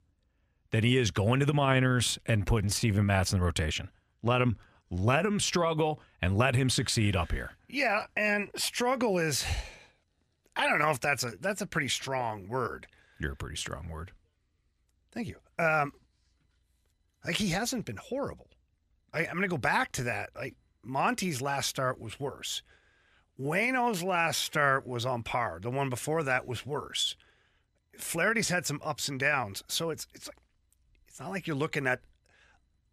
that he is going to the minors and putting Stephen Mattson in the rotation. Let him let him struggle and let him succeed up here. Yeah, and struggle is—I don't know if that's a—that's a pretty strong word. You're a pretty strong word. Thank you. Um, like he hasn't been horrible. I, I'm going to go back to that. Like Monty's last start was worse. Wayno's last start was on par. The one before that was worse. Flaherty's had some ups and downs. So it's it's like it's not like you're looking at